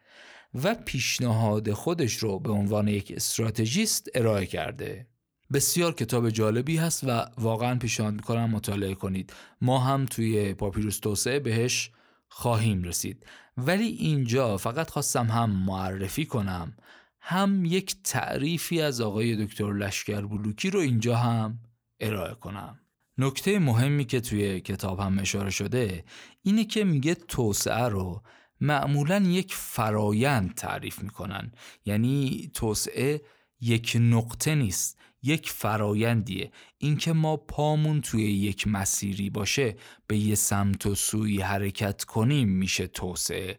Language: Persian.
و پیشنهاد خودش رو به عنوان یک استراتژیست ارائه کرده بسیار کتاب جالبی هست و واقعا پیشنهاد میکنم مطالعه کنید ما هم توی پاپیروس توسعه بهش خواهیم رسید ولی اینجا فقط خواستم هم معرفی کنم هم یک تعریفی از آقای دکتر لشکر بلوکی رو اینجا هم ارائه کنم نکته مهمی که توی کتاب هم اشاره شده اینه که میگه توسعه رو معمولاً یک فرایند تعریف میکنن یعنی توسعه یک نقطه نیست یک فرایندیه اینکه ما پامون توی یک مسیری باشه به یه سمت و سوی حرکت کنیم میشه توسعه